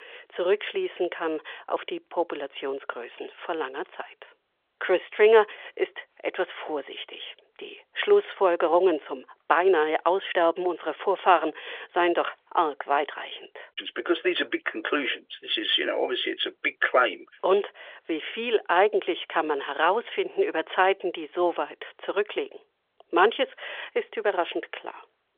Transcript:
zurückschließen kann auf die Populationsgrößen vor langer Zeit. Chris Stringer ist etwas vorsichtig. Die Schlussfolgerungen zum beinahe Aussterben unserer Vorfahren seien doch arg weitreichend. Is, you know, Und wie viel eigentlich kann man herausfinden über Zeiten, die so weit zurücklegen? Manches ist überraschend klar.